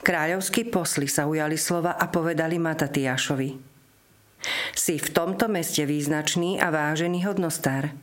Kráľovskí posli sa ujali slova a povedali Matatiášovi. Si sí v tomto meste význačný a vážený hodnostár.